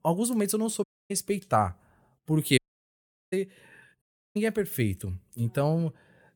alguns momentos eu não soube respeitar. Por quê? você, a ninguém é perfeito. Então,